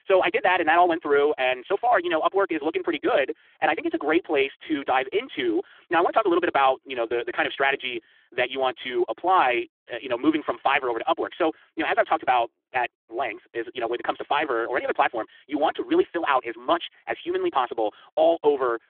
so I did that and that all went through and so far, you know, Upwork is looking pretty good and I think it's a great place to dive into. Now I want to talk a little bit about, you know, the the kind of strategy that you want to apply, uh, you know, moving from Fiverr over to Upwork. So, you know, as I've talked about at length is you know when it comes to fiverr or any other platform you want to really fill out as much as humanly possible all over